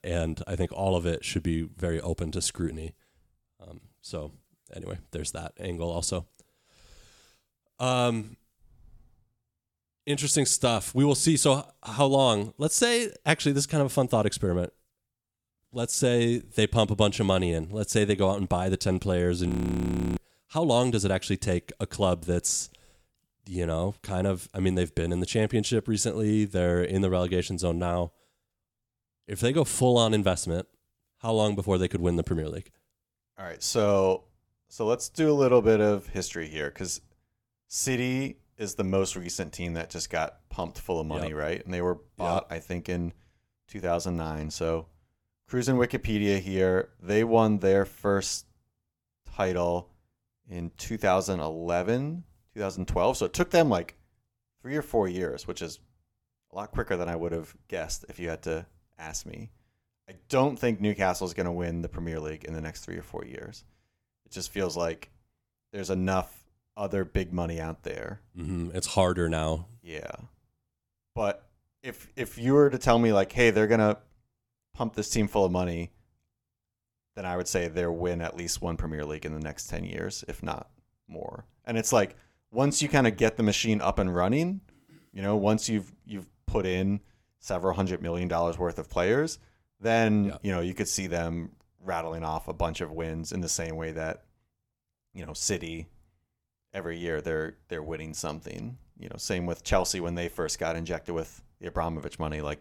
Uh, and I think all of it should be very open to scrutiny. Um, so anyway there's that angle also um interesting stuff we will see so how long let's say actually this is kind of a fun thought experiment let's say they pump a bunch of money in let's say they go out and buy the 10 players in how long does it actually take a club that's you know kind of i mean they've been in the championship recently they're in the relegation zone now if they go full on investment how long before they could win the premier league all right so so let's do a little bit of history here because City is the most recent team that just got pumped full of money, yep. right? And they were bought, yep. I think, in 2009. So cruising Wikipedia here, they won their first title in 2011, 2012. So it took them like three or four years, which is a lot quicker than I would have guessed if you had to ask me. I don't think Newcastle is going to win the Premier League in the next three or four years just feels like there's enough other big money out there mm-hmm. it's harder now yeah but if, if you were to tell me like hey they're gonna pump this team full of money then i would say they'll win at least one premier league in the next 10 years if not more and it's like once you kind of get the machine up and running you know once you've you've put in several hundred million dollars worth of players then yeah. you know you could see them rattling off a bunch of wins in the same way that you know city every year they're they're winning something you know same with chelsea when they first got injected with the abramovich money